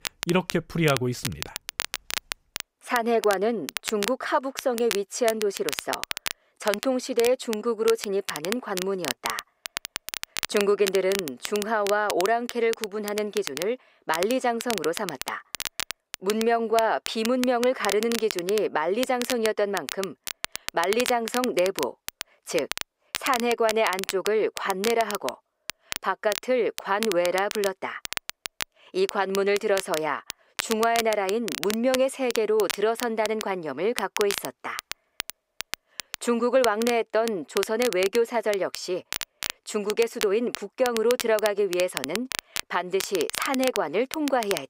이렇게 풀이하고 있습니다 산해관은 중국 하북성에 위치한 도시로서 전통시대의 중국으로 진입하는 관문이었다 중국인들은 중하와 오랑캐를 구분하는 기준을 만리장성으로 삼았다 문명과 비문명을 가르는 기준이 만리장성이었던 만큼 만리장성 내부, 즉 산해관의 안쪽을 관내라 하고 바깥을 관외라 불렀다. 이 관문을 들어서야 중화의 나라인 문명의 세계로 들어선다는 관념을 갖고 있었다. 중국을 왕래했던 조선의 외교 사절 역시 중국의 수도인 북경으로 들어가기 위해서는 반드시 산해관을 통과해야